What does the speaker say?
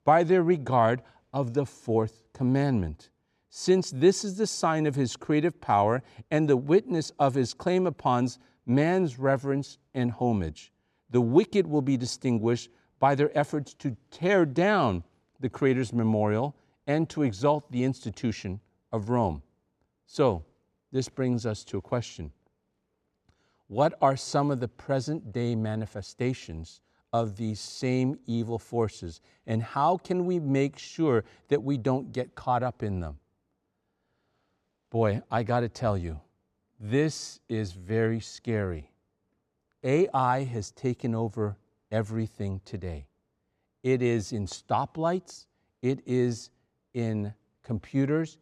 by their regard of the fourth commandment. Since this is the sign of his creative power and the witness of his claim upon man's reverence and homage. The wicked will be distinguished by their efforts to tear down the Creator's memorial and to exalt the institution of Rome. So, this brings us to a question What are some of the present day manifestations of these same evil forces, and how can we make sure that we don't get caught up in them? Boy, I gotta tell you, this is very scary. AI has taken over everything today. It is in stoplights, it is in computers,